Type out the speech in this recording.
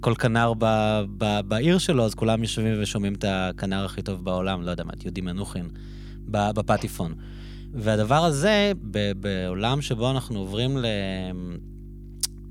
כל כנר בעיר שלו, אז כולם יושבים ושומעים את הכנר הכי טוב בעולם, לא יודע מה, את יהודי מנוחין, בפטיפון. והדבר הזה, ב, בעולם שבו אנחנו עוברים ל,